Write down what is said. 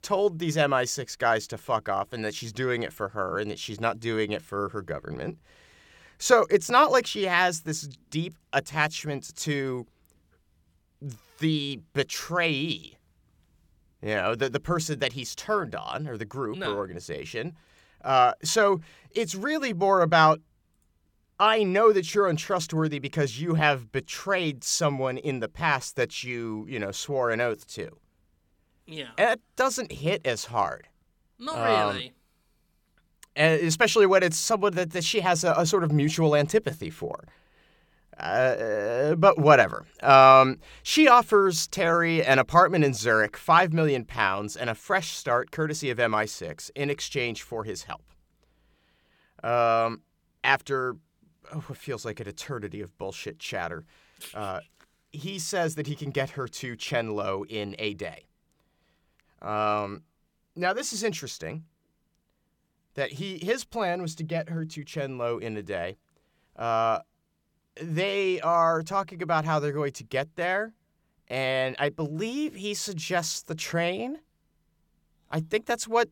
told these MI6 guys to fuck off and that she's doing it for her and that she's not doing it for her government. So it's not like she has this deep attachment to. The betrayee, you know, the, the person that he's turned on or the group no. or organization. Uh, so it's really more about I know that you're untrustworthy because you have betrayed someone in the past that you, you know, swore an oath to. Yeah. It doesn't hit as hard. Not um, really. And especially when it's someone that, that she has a, a sort of mutual antipathy for. Uh, but whatever. Um she offers Terry an apartment in Zurich, 5 million pounds and a fresh start courtesy of MI6 in exchange for his help. Um after oh it feels like an eternity of bullshit chatter. Uh he says that he can get her to Chen Lo in a day. Um now this is interesting that he his plan was to get her to Chen Lo in a day. Uh they are talking about how they're going to get there and i believe he suggests the train i think that's what